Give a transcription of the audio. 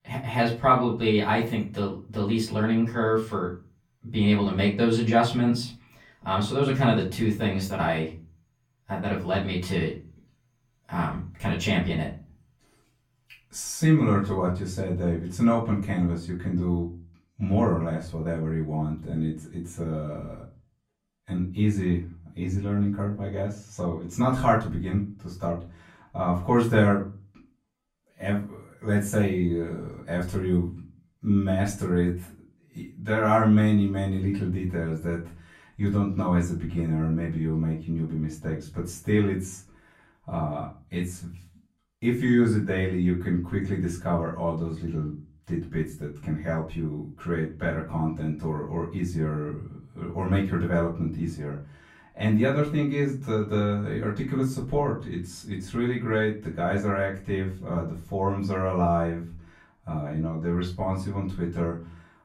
Has probably, I think, the the least learning curve for being able to make those adjustments. Um, so those are kind of the two things that I uh, that have led me to um, kind of champion it. Similar to what you said, Dave. It's an open canvas. You can do more or less whatever you want, and it's it's a uh, an easy easy learning curve, I guess. So it's not hard to begin to start. Uh, of course, there. Let's say uh, after you master it, there are many many little details that you don't know as a beginner. Maybe you're making newbie mistakes, but still, it's uh, it's if you use it daily, you can quickly discover all those little tidbits that can help you create better content or or easier or make your development easier. And the other thing is the, the articulate support. It's it's really great. The guys are active. Uh, the forums are alive. Uh, you know they're responsive on Twitter.